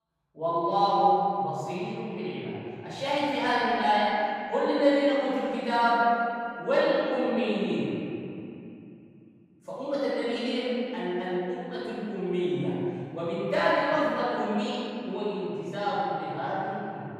والله بصير بالعباد الشاهد في هذه الايه قل للذين اوتوا الكتاب والاميين فامه النبي هي الامه الاميه وبالتالي لفظ الامي هو انتساب لهذه الامه